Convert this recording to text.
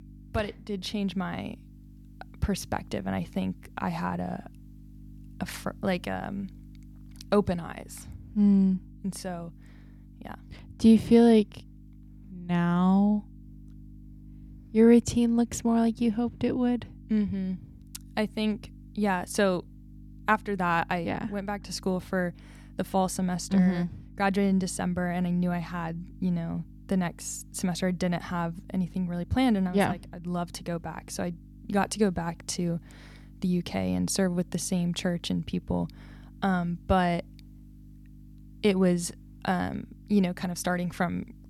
but it did change my perspective and I think I had a, a fr- like um open eyes. Mm. And so yeah, do you feel like now? Your routine looks more like you hoped it would. Mm-hmm. I think, yeah. So after that, I yeah. went back to school for the fall semester, mm-hmm. graduated in December, and I knew I had, you know, the next semester I didn't have anything really planned, and I was yeah. like, I'd love to go back. So I got to go back to the UK and serve with the same church and people, um, but it was, um, you know, kind of starting from.